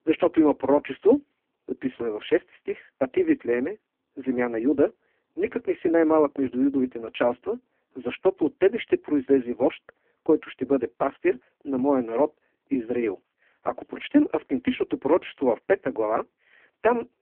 Защото има пророчество, записано е в 6 стих, а ти Витлееме, земя на Юда, никак не си най-малък между юдовите началства, защото от тебе ще произлезе вожд, който ще бъде пастир на моя народ Израил. Ако прочетем автентичното пророчество в 5 глава, там